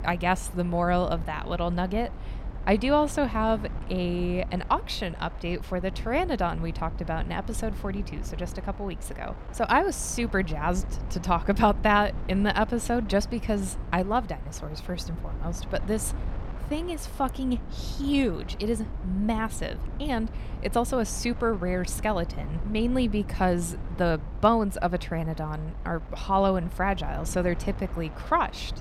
i guess the moral of that little nugget i do also have a an auction update for the pteranodon we talked about in episode 42 so just a couple weeks ago so i was super jazzed to talk about that in the episode just because i love dinosaurs first and foremost but this thing is fucking huge it is massive and it's also a super rare skeleton mainly because the bones of a trinodon are hollow and fragile so they're typically crushed